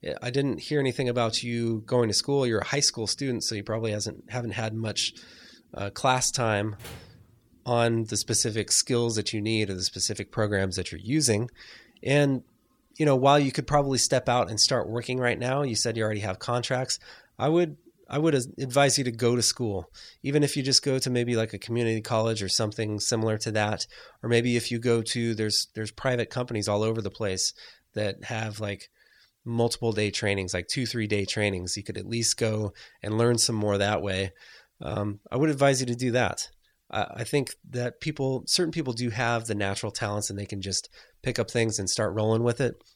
I didn't hear anything about you going to school. You're a high school student, so you probably hasn't haven't had much uh, class time on the specific skills that you need or the specific programs that you're using. And you know, while you could probably step out and start working right now, you said you already have contracts. I would I would advise you to go to school, even if you just go to maybe like a community college or something similar to that. Or maybe if you go to there's there's private companies all over the place. That have like multiple day trainings, like two, three day trainings. You could at least go and learn some more that way. Um, I would advise you to do that. I, I think that people, certain people do have the natural talents and they can just pick up things and start rolling with it.